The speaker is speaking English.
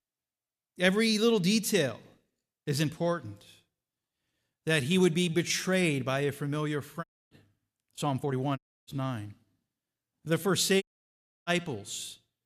every little detail is important that he would be betrayed by a familiar friend psalm 41 verse 9 the forsaking disciples